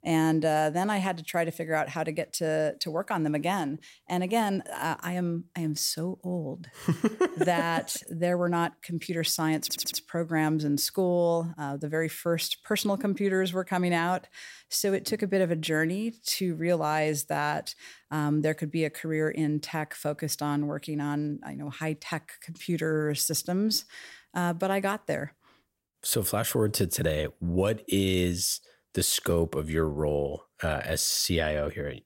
And uh, then I had to try to figure out how to get to, to work on them again. And again, uh, I am I am so old that there were not computer science programs in school. Uh, the very first personal computers were coming out. So it took a bit of a journey to realize that um, there could be a career in tech focused on working on, you know, high tech computer systems. Uh, but I got there. So flash forward to today. What is? The scope of your role uh, as CIO here at